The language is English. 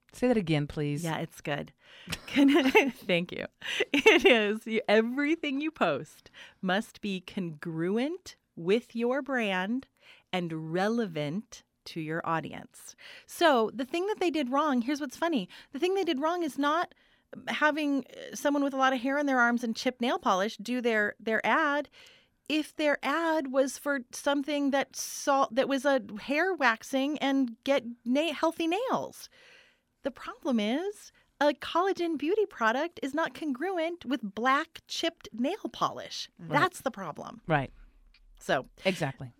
Say that again, please. Yeah, it's good. Can I, thank you. It is everything you post must be congruent with your brand and relevant. To your audience, so the thing that they did wrong. Here's what's funny: the thing they did wrong is not having someone with a lot of hair in their arms and chipped nail polish do their their ad. If their ad was for something that saw that was a hair waxing and get na- healthy nails, the problem is a collagen beauty product is not congruent with black chipped nail polish. Right. That's the problem. Right. So, exactly.